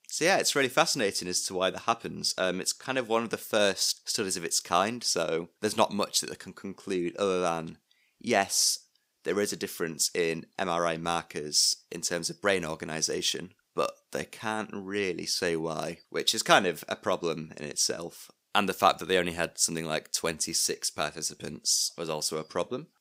So yeah, it's really fascinating as to why that happens. Um, it's kind of one of the first studies of its kind, so there's not much that they can conclude other than yes, there is a difference in mri markers in terms of brain organization but they can't really say why which is kind of a problem in itself and the fact that they only had something like 26 participants was also a problem